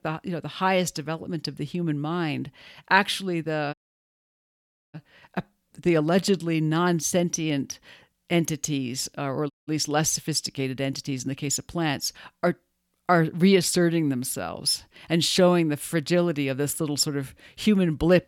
the you know the highest development of the human mind, actually the uh, the allegedly non sentient entities, uh, or at least less sophisticated entities, in the case of plants, are are reasserting themselves and showing the fragility of this little sort of human